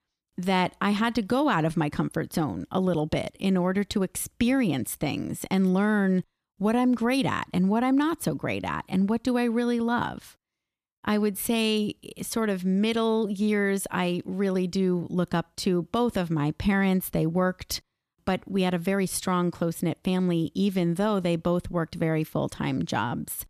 that I had to go out of my comfort zone a little bit in order to experience things and learn what I'm great at and what I'm not so great at and what do I really love. I would say, sort of middle years, I really do look up to both of my parents. They worked, but we had a very strong, close knit family, even though they both worked very full time jobs.